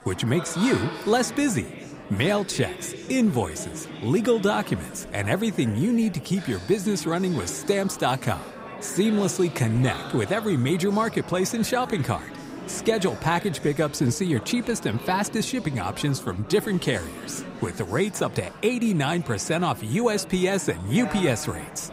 which makes you less busy. Mail checks, invoices, legal documents, and everything you need to keep your business running with stamps.com seamlessly connect with every major marketplace and shopping cart. Schedule package pickups and see your cheapest and fastest shipping options from different carriers. With rates up to 89% off USPS and UPS rates.